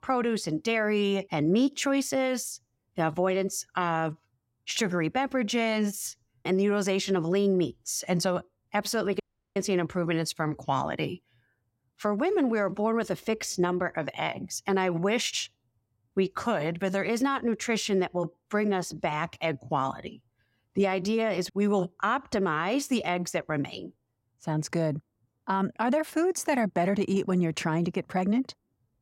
produce and dairy and meat choices, the avoidance of sugary beverages and the utilization of lean meats. And so, absolutely, can see an improvement in sperm quality. For women, we are born with a fixed number of eggs. And I wish we could, but there is not nutrition that will bring us back egg quality. The idea is we will optimize the eggs that remain. Sounds good. Um, are there foods that are better to eat when you're trying to get pregnant?